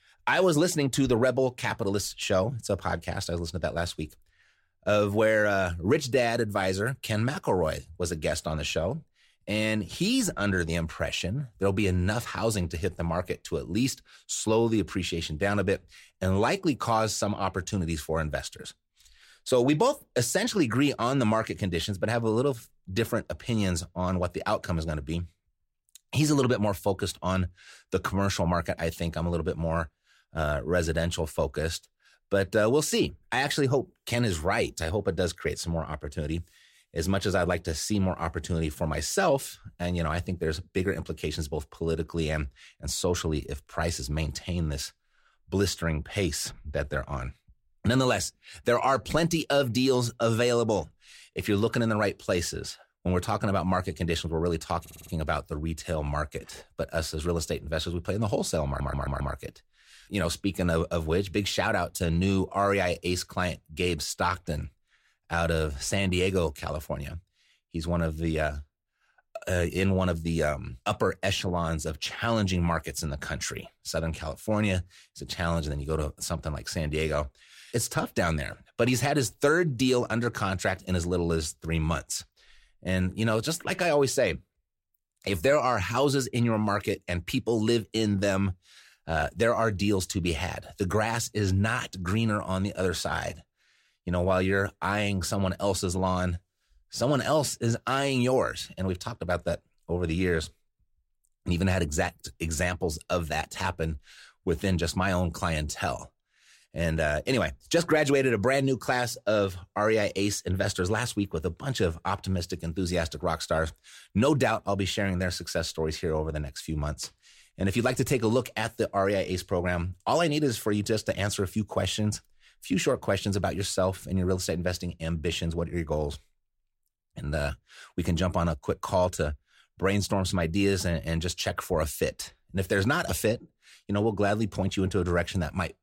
i was listening to the rebel capitalist show. it's a podcast. i listened to that last week. Of where, uh, rich dad advisor Ken McElroy was a guest on the show. And he's under the impression there'll be enough housing to hit the market to at least slow the appreciation down a bit and likely cause some opportunities for investors. So we both essentially agree on the market conditions, but have a little f- different opinions on what the outcome is going to be. He's a little bit more focused on the commercial market. I think I'm a little bit more, uh, residential focused but uh, we'll see i actually hope ken is right i hope it does create some more opportunity as much as i'd like to see more opportunity for myself and you know i think there's bigger implications both politically and, and socially if prices maintain this blistering pace that they're on nonetheless there are plenty of deals available if you're looking in the right places when we're talking about market conditions we're really talking about the retail market but us as real estate investors we play in the wholesale market you know, speaking of, of which, big shout out to new REI Ace client Gabe Stockton out of San Diego, California. He's one of the, uh, uh, in one of the, um, upper echelons of challenging markets in the country. Southern California is a challenge. And then you go to something like San Diego, it's tough down there, but he's had his third deal under contract in as little as three months. And, you know, just like I always say, if there are houses in your market and people live in them, uh, there are deals to be had. The grass is not greener on the other side, you know. While you're eyeing someone else's lawn, someone else is eyeing yours. And we've talked about that over the years. And even had exact examples of that happen within just my own clientele. And uh, anyway, just graduated a brand new class of REI Ace investors last week with a bunch of optimistic, enthusiastic rock stars. No doubt, I'll be sharing their success stories here over the next few months and if you'd like to take a look at the rei ace program all i need is for you just to answer a few questions a few short questions about yourself and your real estate investing ambitions what are your goals and uh, we can jump on a quick call to brainstorm some ideas and, and just check for a fit and if there's not a fit you know we'll gladly point you into a direction that might